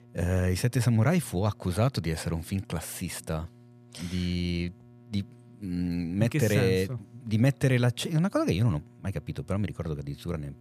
eh, i sette samurai fu accusato di essere un film classista di... di Mettere, di mettere l'accento è una cosa che io non ho mai capito però mi ricordo che addirittura ne